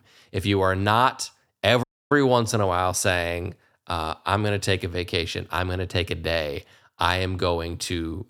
if you are not every once in a while saying, uh, I'm going to take a vacation, I'm going to take a day, I am going to